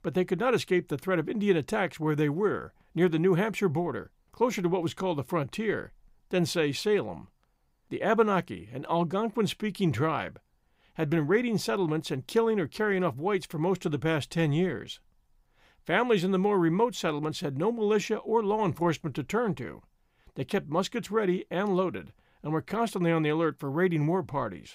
but they could not escape the threat of Indian attacks where they were, near the New Hampshire border, closer to what was called the frontier than, say, Salem. The Abenaki, an Algonquin speaking tribe, had been raiding settlements and killing or carrying off whites for most of the past ten years. Families in the more remote settlements had no militia or law enforcement to turn to. They kept muskets ready and loaded, and were constantly on the alert for raiding war parties.